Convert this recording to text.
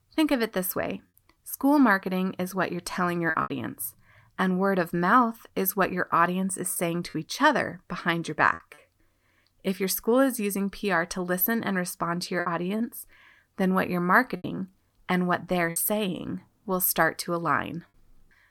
Think of it this way school marketing is what you're telling your audience, and word of mouth is what your audience is saying to each other behind your back. If your school is using PR to listen and respond to your audience, then what you're marketing and what they're saying will start to align.